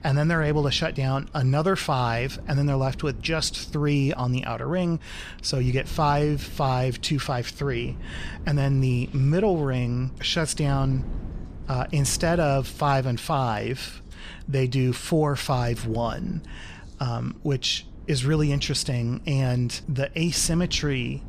And then they're able to shut down another five, and then they're left with just three on the outer ring. So you get five, five, two, five, three. And then the middle ring shuts down uh, instead of five and five, they do four, five, one, um, which is really interesting. And the asymmetry